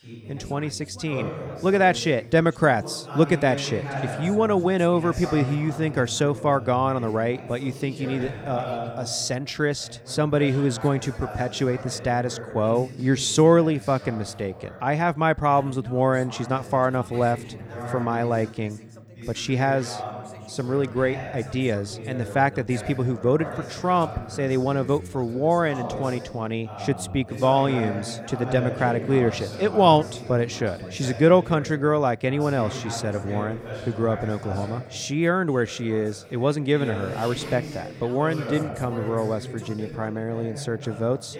in 2016. Look at that shit. Democrats, look at that shit. If you want to win over people who you think are so far gone on the right, but you think you need a, a centrist, somebody who is going to perpetuate the status quo, you're sorely fucking mistaken. I have my problems with Warren. She's not far enough left for my liking. But she has some really great ideas. And the fact that these people who voted for Trump say they want to vote for Warren in 2020 should speak volumes to the Democratic leadership. It won't, but it should. She's a good old country girl like anyone else, she said of Warren, who grew up in Oklahoma. She earned where she is, it wasn't given to her. I respect that. But Warren didn't come to rural West Virginia primarily in search of votes.